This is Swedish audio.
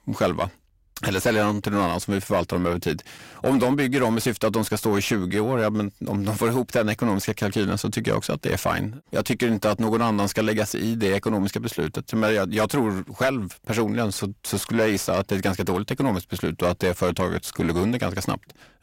själva eller sälja dem till någon annan som vill förvalta dem över tid. Om de bygger om med syfte att de ska stå i 20 år, ja, men om de får ihop den ekonomiska kalkylen så tycker jag också att det är fint. Jag tycker inte att någon annan ska lägga sig i det ekonomiska beslutet. Men jag tror själv personligen så, så skulle jag gissa att det är ett ganska dåligt ekonomiskt beslut och att det företaget skulle gå under ganska snabbt.